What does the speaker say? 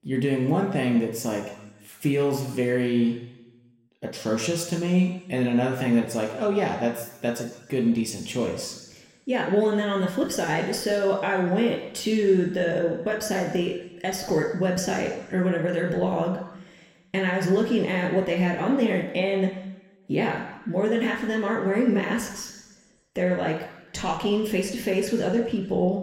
you're doing one thing that's like feels very. Atrocious to me, and then another thing that it's like, oh yeah, that's that's a good and decent choice. Yeah, well, and then on the flip side, so I went to the website, the escort website or whatever their blog, and I was looking at what they had on there, and yeah, more than half of them aren't wearing masks. They're like talking face to face with other people.